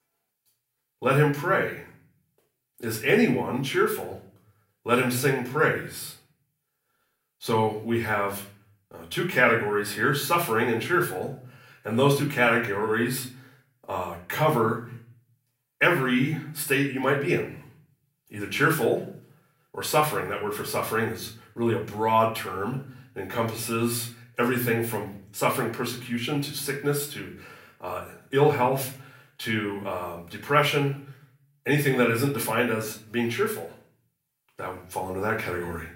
let him pray. Is anyone cheerful, let him sing praise. So we have uh, two categories here: suffering and cheerful, and those two categories uh, cover every state you might be in, either cheerful or suffering. That word for suffering is really a broad term; it encompasses everything from Suffering persecution to sickness to uh, ill health to uh, depression, anything that isn't defined as being cheerful, that would fall into that category.